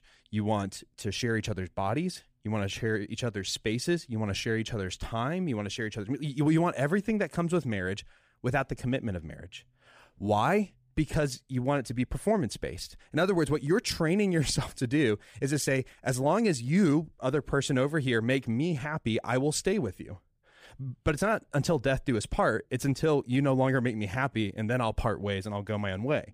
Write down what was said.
you want to share each other's bodies you want to share each other's spaces you want to share each other's time you want to share each other you want everything that comes with marriage without the commitment of marriage why because you want it to be performance based. In other words, what you're training yourself to do is to say as long as you other person over here make me happy, I will stay with you. But it's not until death do us part. It's until you no longer make me happy and then I'll part ways and I'll go my own way.